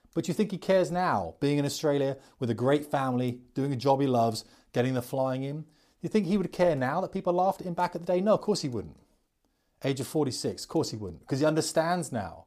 but you think he cares now, being in australia with a great family, doing a job he loves, getting the flying in. do you think he would care now that people laughed at him back at the day? no, of course he wouldn't. age of 46, of course he wouldn't, because he understands now